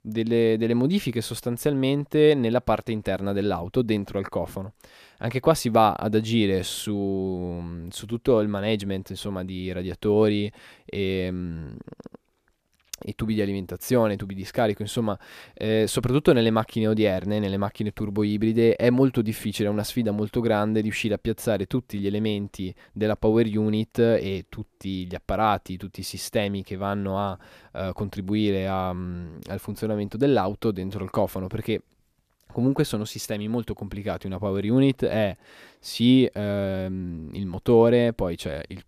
Delle, delle modifiche sostanzialmente nella parte interna dell'auto dentro al cofano. anche qua si va ad agire su, su tutto il management insomma di radiatori e i tubi di alimentazione, i tubi di scarico, insomma, eh, soprattutto nelle macchine odierne, nelle macchine turbo-ibride, è molto difficile, è una sfida molto grande riuscire a piazzare tutti gli elementi della power unit e tutti gli apparati, tutti i sistemi che vanno a eh, contribuire a, al funzionamento dell'auto dentro il cofano, perché comunque sono sistemi molto complicati. Una power unit è sì, ehm, il motore, poi c'è il